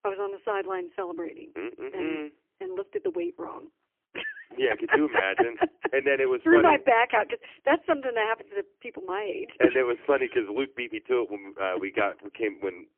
I was on the sidelines celebrating and, and lifted the weight wrong. yeah, could you imagine? And then it was threw funny. my back out because that's something that happens to people my age. and it was funny because Luke beat me to it when uh, we got we came when